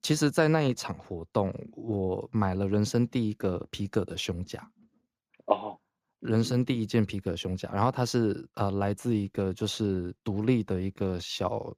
其实在那一场活动，我买了人生第一个皮革的胸甲。哦。人生第一件皮革胸甲，然后它是呃来自一个就是独立的一个小